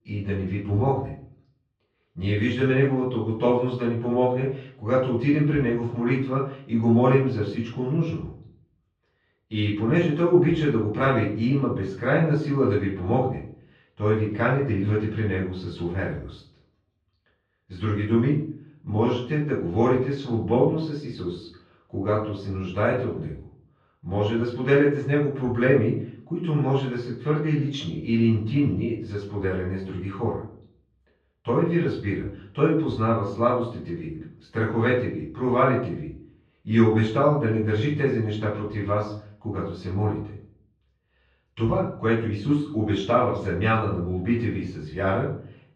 и да ни ви помогне. Ние виждаме неговата готовност да ни помогне, когато отидем при него в молитва и го молим за всичко нужно. И понеже той обича да го прави и има безкрайна сила да ви помогне, той ви кани да идвате при него с увереност. С други думи, можете да говорите свободно с Исус, когато се нуждаете от него. Може да споделяте с него проблеми, които може да се твърде лични или интимни за споделяне с други хора. Той ви разбира, той познава слабостите ви, страховете ви, провалите ви и е обещал да не държи тези неща против вас, когато се молите. Това, което Исус обещава в замяна на молбите ви с вяра,